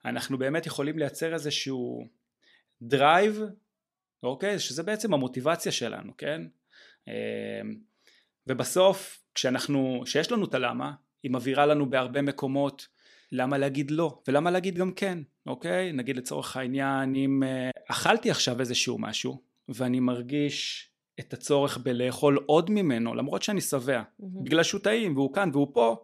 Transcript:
אנחנו באמת יכולים לייצר איזשהו דרייב אוקיי okay? שזה בעצם המוטיבציה שלנו כן uh, ובסוף כשאנחנו כשיש לנו את הלמה היא מבהירה לנו בהרבה מקומות למה להגיד לא ולמה להגיד גם כן אוקיי okay? נגיד לצורך העניין אם uh, אכלתי עכשיו איזשהו משהו ואני מרגיש את הצורך בלאכול עוד ממנו למרות שאני שבע בגלל שהוא טעים והוא כאן והוא פה